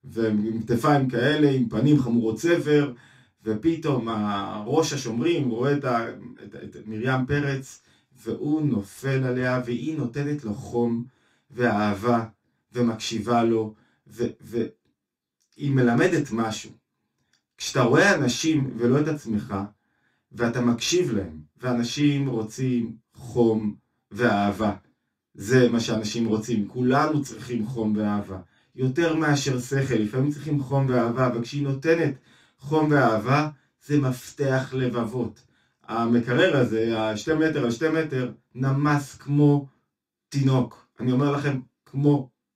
ועם כתפיים כאלה, עם פנים חמורות סבר, ופתאום הראש השומרים רואה את, ה- את-, את-, את מרים פרץ. והוא נופל עליה, והיא נותנת לו חום ואהבה, ומקשיבה לו, והיא ו- מלמדת משהו. כשאתה רואה אנשים ולא את עצמך, ואתה מקשיב להם, ואנשים רוצים חום ואהבה. זה מה שאנשים רוצים, כולנו צריכים חום ואהבה. יותר מאשר שכל, לפעמים צריכים חום ואהבה, וכשהיא נותנת חום ואהבה, זה מפתח לבבות. המקרר הזה, השתי מטר על שתי מטר, נמס כמו תינוק. אני אומר לכם, כמו